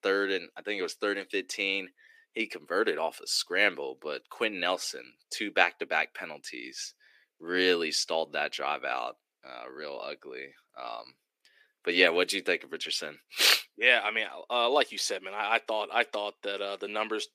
and I think it was third and fifteen, he converted off a scramble. But Quinn Nelson, two back to back penalties, really stalled that drive out, uh, real ugly. Um, but yeah, what do you think of Richardson? Yeah, I mean, uh, like you said, man. I, I thought I thought that uh, the numbers